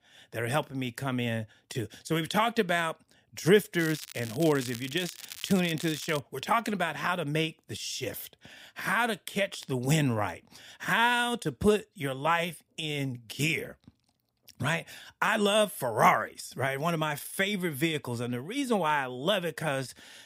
that are helping me come in too. So, we've talked about drifters and whores. If you just tune into the show, we're talking about how to make the shift, how to catch the wind right, how to put your life in gear, right? I love Ferraris, right? One of my favorite vehicles. And the reason why I love it, because